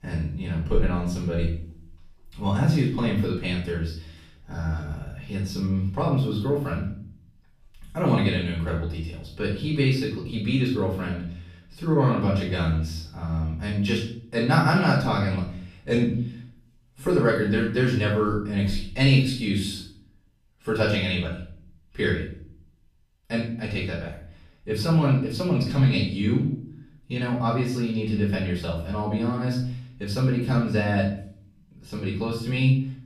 and you know putting it on somebody. Well, as he was playing for the Panthers, uh, he had some problems with his girlfriend. I don't want to get into incredible details, but he basically he beat his girlfriend, threw her on a bunch of guns, um, and just and not I'm not talking. Li- and for the record, there there's never an ex- any excuse for touching anybody period and i take that back if someone if someone's coming at you you know obviously you need to defend yourself and i'll be honest if somebody comes at somebody close to me